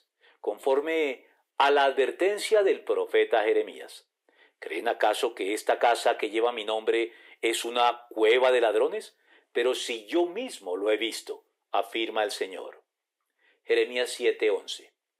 conforme a la advertencia del profeta Jeremías. ¿Creen acaso que esta casa que lleva mi nombre es una cueva de ladrones? Pero si yo mismo lo he visto, afirma el Señor. Jeremías